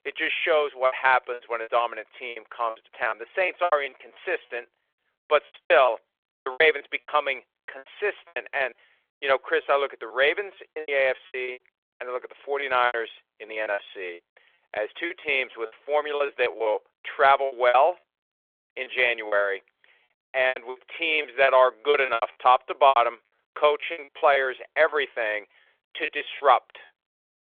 it just shows what happens when a dominant team comes to town. The Saints are inconsistent, but still, the Ravens becoming consistent. And, you know, Chris, I look at the Ravens in the AFC and I look at the 49ers in the NFC as two teams with formulas that will travel well in January and with teams that are good enough, top to bottom, coaching, players, everything. To disrupt,